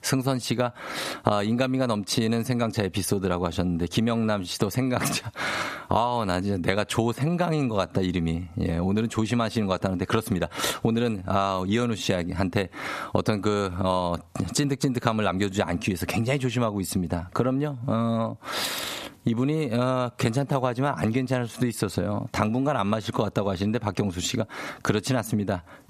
승선 씨가 어, 인가미가 넘치는 생강차 에피소드라고 하셨는데 김영남 씨도 생강차. 아나 진짜 내가 조생강인 것 같다 이름이. 예, 오늘은 조심하시는 것 같다는데 그렇습니다. 오늘은 아, 이현우 씨한테 어떤 그 어, 찐득찐득함을 남겨주지 않기 위해서 굉장히 조심하고 있습니다. 그럼요. 어... 이분이 어, 괜찮다고 하지만 안 괜찮을 수도 있었어요. 당분간 안 마실 것 같다고 하시는데 박경수 씨가 그렇지 않습니다.